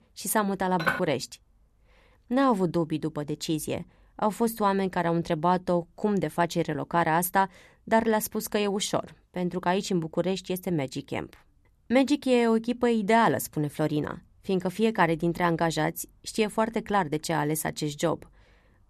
și s-a mutat la București. N-au avut dubii după decizie. Au fost oameni care au întrebat-o cum de face relocarea asta, dar le-a spus că e ușor, pentru că aici, în București, este Magic Camp. Magic e o echipă ideală, spune Florina, fiindcă fiecare dintre angajați știe foarte clar de ce a ales acest job.